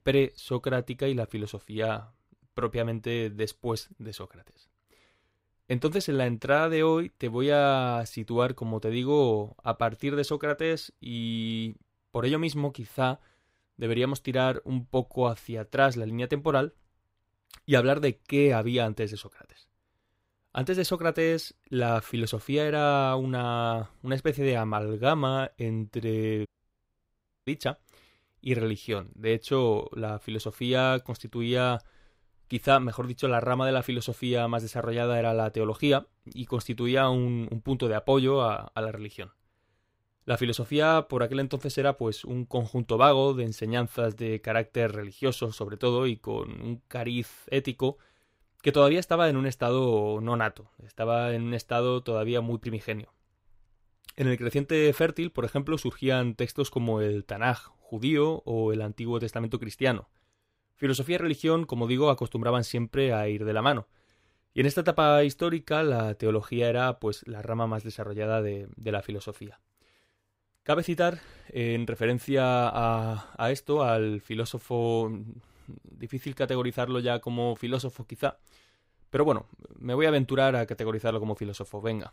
pre-socrática y la filosofía propiamente después de Sócrates. Entonces, en la entrada de hoy, te voy a situar, como te digo, a partir de Sócrates, y por ello mismo, quizá deberíamos tirar un poco hacia atrás la línea temporal y hablar de qué había antes de Sócrates. Antes de Sócrates, la filosofía era una, una especie de amalgama entre dicha y religión. De hecho, la filosofía constituía quizá, mejor dicho, la rama de la filosofía más desarrollada era la teología, y constituía un, un punto de apoyo a, a la religión. La filosofía, por aquel entonces, era pues un conjunto vago de enseñanzas de carácter religioso, sobre todo, y con un cariz ético, que todavía estaba en un estado no nato estaba en un estado todavía muy primigenio en el creciente fértil por ejemplo surgían textos como el tanaj judío o el antiguo testamento cristiano filosofía y religión como digo acostumbraban siempre a ir de la mano y en esta etapa histórica la teología era pues la rama más desarrollada de, de la filosofía cabe citar en referencia a, a esto al filósofo Difícil categorizarlo ya como filósofo, quizá, pero bueno, me voy a aventurar a categorizarlo como filósofo. Venga.